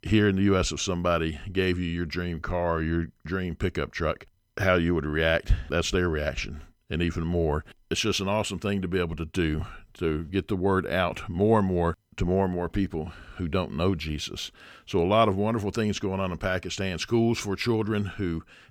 here in the U.S., if somebody gave you your dream car, or your dream pickup truck, how you would react. That's their reaction, and even more. It's just an awesome thing to be able to do to get the word out more and more to more and more people who don't know Jesus. So, a lot of wonderful things going on in Pakistan schools for children who